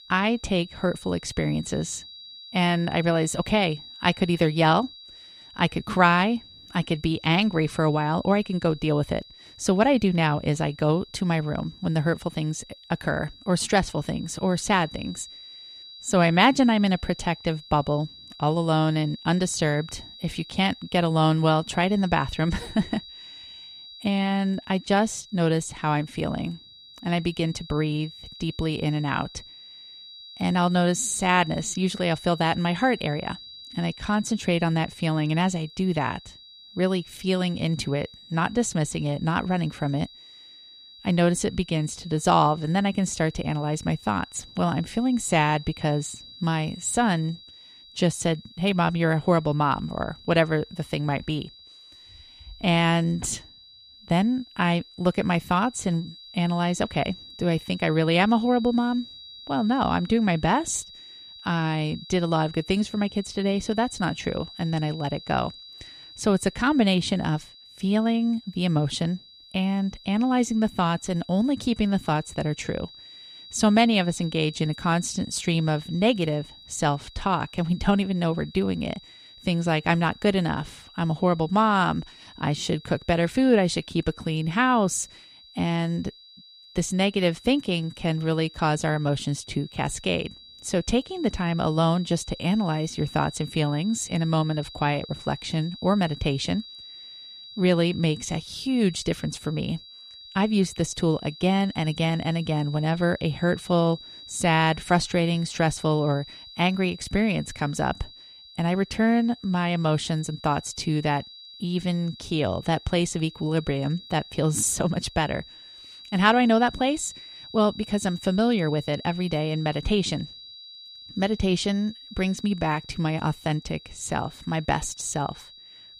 I take hurtful experiences and I realize, okay, I could either yell, I could cry, I could be angry for a while, or I can go deal with it. So, what I do now is I go to my room when the hurtful things occur, or stressful things, or sad things. So, I imagine I'm in a protective bubble, all alone and undisturbed. If you can't get alone, well, try it in the bathroom. and I just notice how I'm feeling and I begin to breathe deeply in and out. And I'll notice sadness. Usually I'll feel that in my heart area. And I concentrate on that feeling. And as I do that, really feeling into it, not dismissing it, not running from it, I notice it begins to dissolve. And then I can start to analyze my thoughts. Well, I'm feeling sad because my son just said, Hey, mom, you're a horrible mom, or whatever the thing might be. And then I look at my thoughts and analyze okay, do I think I really am a horrible mom? Well, no, I'm doing my best. I did a lot of good things for my kids today. So that's not true. And then I let it go. So it's a combination of feeling the emotion and analyzing the thoughts and only keeping the thoughts that are true. So many of us engage in a constant stream of negative self talk and we don't even know we're doing it. Things like, I'm not good enough. I'm a horrible mom. I should cook better food. I should keep a clean house. And this negative thinking can really cause our emotions to cascade. So, taking the time alone just to analyze your thoughts and feelings in a moment of quiet reflection or meditation really makes a huge difference for me. I've used this tool again and again and again whenever a hurtful, sad, frustrating, stressful, or angry experience comes up. And I return my emotions and thoughts to that even keel, that place of equilibrium that feels so much better. And how do I know that place? Well, because I'm familiar with it every day in meditation. Meditation brings me back to my authentic self, my best self,